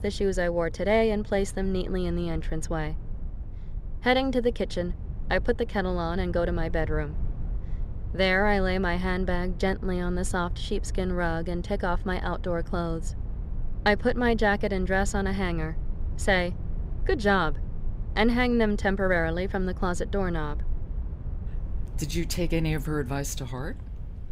the shoes i wore today and place them neatly in the entranceway heading to the kitchen I put the kettle on and go to my bedroom. There, I lay my handbag gently on the soft sheepskin rug and take off my outdoor clothes. I put my jacket and dress on a hanger, say, Good job, and hang them temporarily from the closet doorknob. Did you take any of her advice to heart?